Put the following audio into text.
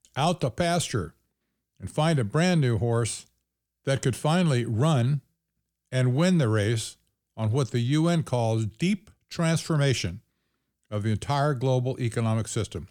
out to pasture and find a brand new horse, that could finally run and win the race on what the UN calls deep transformation of the entire global economic system